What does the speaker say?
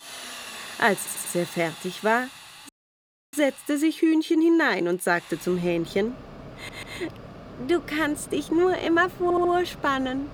Als er fertig war, setzte sich Hühnchen hinein und sagte zum Hähnchen: Du kannst dich nur immer vorspannen.